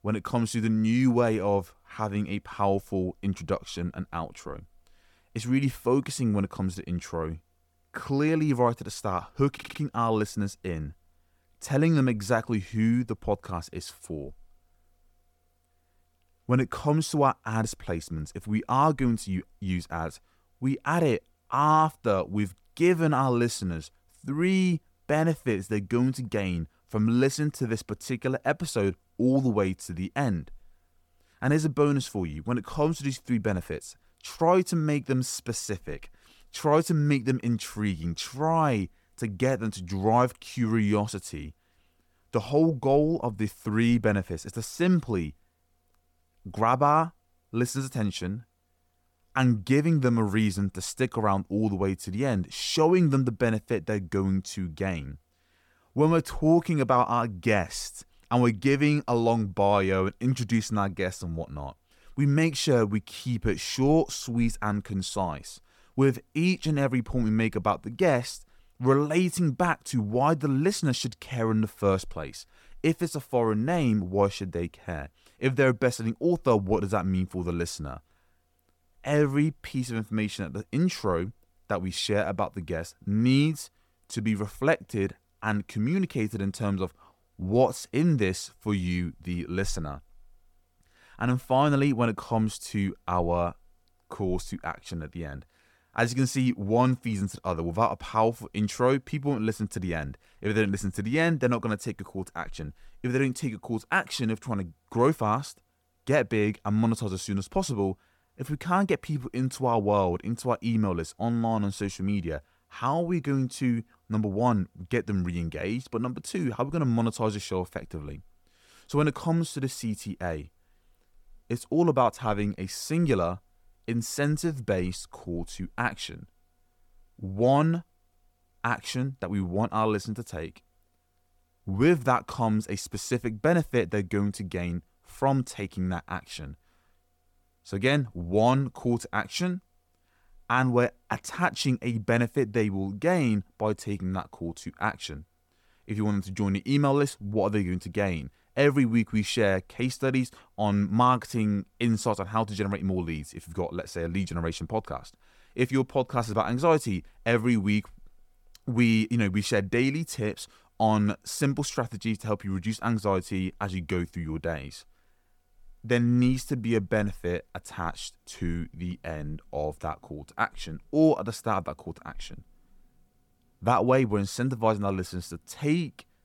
when it comes to the new way of having a powerful introduction and outro, it's really focusing when it comes to intro clearly right at the start hooking our listeners in telling them exactly who the podcast is for when it comes to our ads placements if we are going to use ads we add it after we've given our listeners three benefits they're going to gain from listening to this particular episode all the way to the end and as a bonus for you when it comes to these three benefits try to make them specific Try to make them intriguing. Try to get them to drive curiosity. The whole goal of the three benefits is to simply grab our listeners' attention and giving them a reason to stick around all the way to the end, showing them the benefit they're going to gain. When we're talking about our guests and we're giving a long bio and introducing our guests and whatnot, we make sure we keep it short, sweet, and concise. With each and every point we make about the guest relating back to why the listener should care in the first place. If it's a foreign name, why should they care? If they're a best selling author, what does that mean for the listener? Every piece of information at the intro that we share about the guest needs to be reflected and communicated in terms of what's in this for you, the listener. And then finally, when it comes to our calls to action at the end. As you can see, one feeds into the other. Without a powerful intro, people won't listen to the end. If they don't listen to the end, they're not going to take a call to action. If they don't take a call to action of trying to grow fast, get big, and monetize as soon as possible, if we can't get people into our world, into our email list, online, on social media, how are we going to, number one, get them re-engaged, but number two, how are we going to monetize the show effectively? So when it comes to the CTA, it's all about having a singular... Incentive based call to action. One action that we want our listener to take. With that comes a specific benefit they're going to gain from taking that action. So, again, one call to action, and we're attaching a benefit they will gain by taking that call to action. If you want them to join the email list, what are they going to gain? every week we share case studies on marketing insights on how to generate more leads if you've got let's say a lead generation podcast if your podcast is about anxiety every week we you know we share daily tips on simple strategies to help you reduce anxiety as you go through your days there needs to be a benefit attached to the end of that call to action or at the start of that call to action that way we're incentivizing our listeners to take